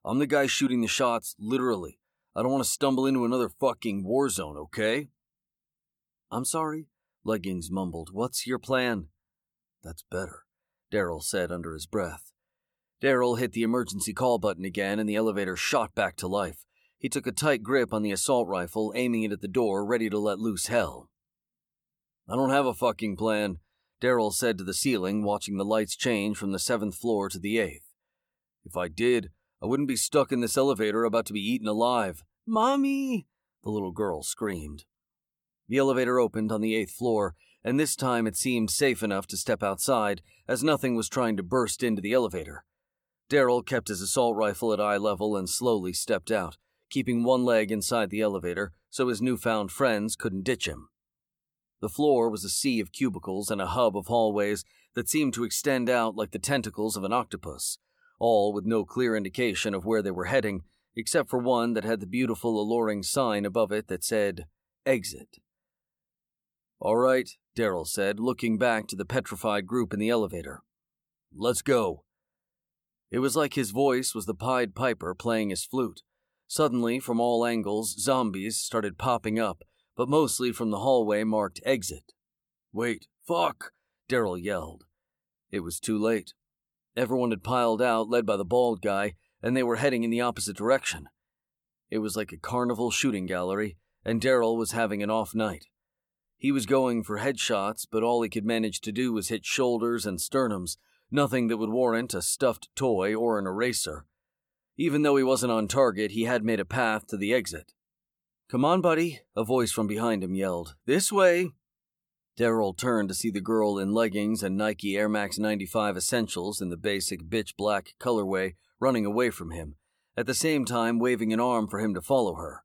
I'm the guy shooting the shots, literally. I don't want to stumble into another fucking war zone, okay?" "I'm sorry," leggings mumbled. "What's your plan?" that's better daryl said under his breath daryl hit the emergency call button again and the elevator shot back to life he took a tight grip on the assault rifle aiming it at the door ready to let loose hell. i don't have a fucking plan darrell said to the ceiling watching the lights change from the seventh floor to the eighth if i did i wouldn't be stuck in this elevator about to be eaten alive mommy the little girl screamed. The elevator opened on the eighth floor, and this time it seemed safe enough to step outside, as nothing was trying to burst into the elevator. Daryl kept his assault rifle at eye level and slowly stepped out, keeping one leg inside the elevator so his newfound friends couldn't ditch him. The floor was a sea of cubicles and a hub of hallways that seemed to extend out like the tentacles of an octopus, all with no clear indication of where they were heading, except for one that had the beautiful, alluring sign above it that said, Exit. All right, Daryl said, looking back to the petrified group in the elevator. Let's go. It was like his voice was the Pied Piper playing his flute. Suddenly, from all angles, zombies started popping up, but mostly from the hallway marked exit. Wait, fuck! Daryl yelled. It was too late. Everyone had piled out, led by the bald guy, and they were heading in the opposite direction. It was like a carnival shooting gallery, and Daryl was having an off night. He was going for headshots, but all he could manage to do was hit shoulders and sternums, nothing that would warrant a stuffed toy or an eraser. Even though he wasn't on target, he had made a path to the exit. Come on, buddy, a voice from behind him yelled. This way! Daryl turned to see the girl in leggings and Nike Air Max 95 Essentials in the basic bitch black colorway running away from him, at the same time, waving an arm for him to follow her.